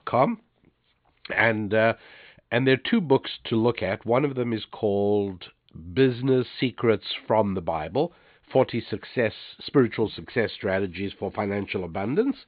com, and uh, and there are two books to look at. One of them is called Business Secrets from the Bible. 40 Success, Spiritual Success Strategies for Financial Abundance.